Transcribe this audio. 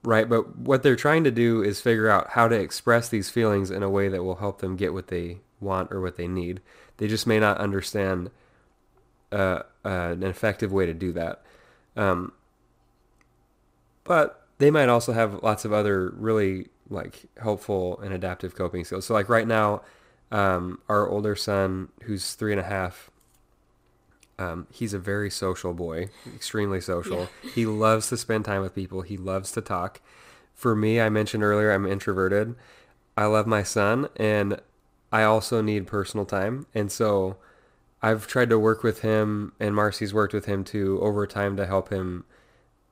right but what they're trying to do is figure out how to express these feelings in a way that will help them get what they want or what they need they just may not understand uh, uh, an effective way to do that um, but they might also have lots of other really like helpful and adaptive coping skills. So like right now, um, our older son who's three and a half, um, he's a very social boy, extremely social. he loves to spend time with people. He loves to talk. For me, I mentioned earlier, I'm introverted. I love my son, and I also need personal time. And so, I've tried to work with him, and Marcy's worked with him to over time to help him.